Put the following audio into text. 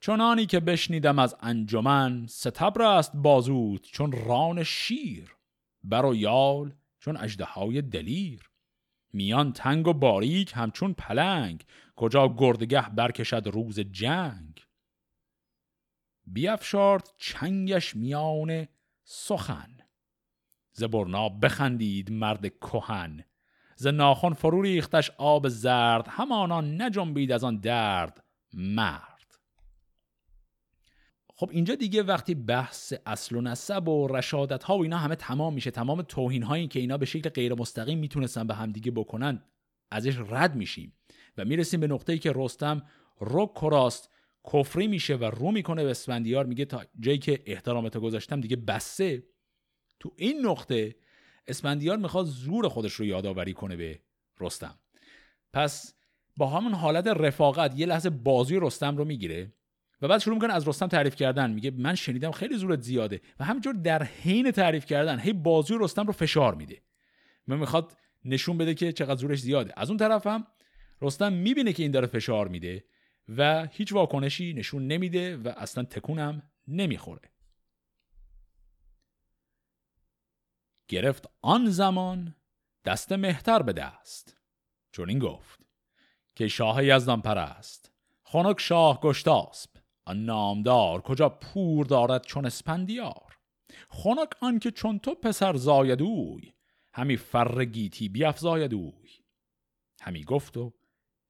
چونانی که بشنیدم از انجمن ستبر است بازود چون ران شیر بر یال چون اجده دلیر میان تنگ و باریک همچون پلنگ کجا گردگه برکشد روز جنگ بیافشارد چنگش میان سخن زبرنا بخندید مرد کهن ز ناخون فرو ریختش آب زرد همانا نجنبید از آن درد مرد خب اینجا دیگه وقتی بحث اصل و نسب و رشادت ها و اینا همه تمام میشه تمام توهین هایی این که اینا به شکل غیر مستقیم میتونستن به هم دیگه بکنن ازش رد میشیم و میرسیم به نقطه ای که رستم رو کراست کفری میشه و رو میکنه به اسفندیار میگه تا جایی که احترامتو گذاشتم دیگه بسه تو این نقطه اسپندیار میخواد زور خودش رو یادآوری کنه به رستم پس با همون حالت رفاقت یه لحظه بازی رستم رو میگیره و بعد شروع میکنه از رستم تعریف کردن میگه من شنیدم خیلی زورت زیاده و همینجور در حین تعریف کردن هی بازوی رستم رو فشار میده و میخواد نشون بده که چقدر زورش زیاده از اون طرف هم رستم میبینه که این داره فشار میده و هیچ واکنشی نشون نمیده و اصلا تکونم نمیخوره گرفت آن زمان دست مهتر به دست چون این گفت که شاه یزدان پرست خونک شاه گشتاسب آن نامدار کجا پور دارد چون اسپندیار خونک آن که چون تو پسر زایدوی همی فر گیتی بیف زایدوی همی گفت و